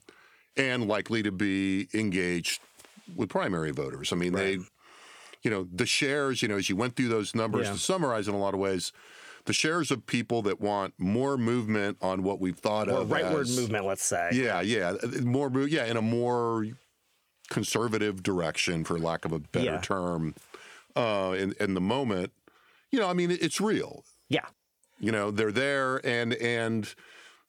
and likely to be engaged with primary voters i mean right. they you know the shares you know as you went through those numbers yeah. to summarize in a lot of ways the shares of people that want more movement on what we've thought or of rightward movement, let's say, yeah, yeah, yeah more move, yeah, in a more conservative direction, for lack of a better yeah. term, uh, in in the moment, you know, I mean, it, it's real, yeah, you know, they're there, and and